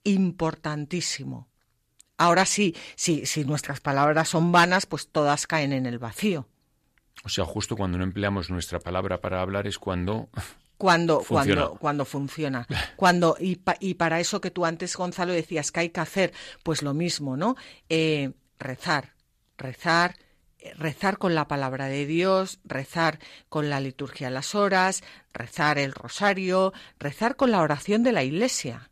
importantísimo. Ahora sí, si sí, sí, nuestras palabras son vanas, pues todas caen en el vacío. O sea, justo cuando no empleamos nuestra palabra para hablar es cuando, cuando funciona. Cuando, cuando funciona. Cuando, y, pa, y para eso que tú antes, Gonzalo, decías que hay que hacer, pues lo mismo, ¿no? Eh, rezar. Rezar. Rezar con la palabra de Dios. Rezar con la liturgia a las horas. Rezar el rosario. Rezar con la oración de la iglesia.